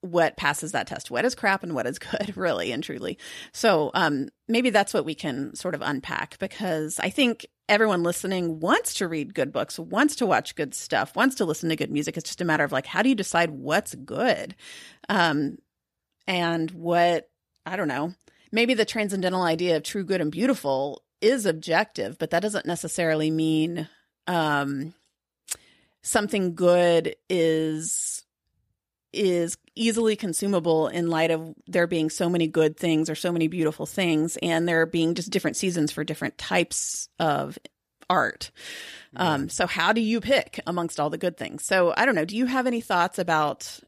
what passes that test what is crap and what is good really and truly so um maybe that's what we can sort of unpack because i think everyone listening wants to read good books wants to watch good stuff wants to listen to good music it's just a matter of like how do you decide what's good um and what i don't know maybe the transcendental idea of true good and beautiful is objective but that doesn't necessarily mean um something good is is easily consumable in light of there being so many good things or so many beautiful things and there being just different seasons for different types of art mm-hmm. um so how do you pick amongst all the good things so i don't know do you have any thoughts about